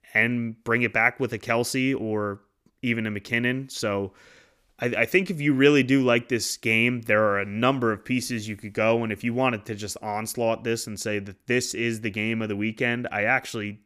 and bring it back with a Kelsey or. Even a McKinnon. So, I, I think if you really do like this game, there are a number of pieces you could go. And if you wanted to just onslaught this and say that this is the game of the weekend, I actually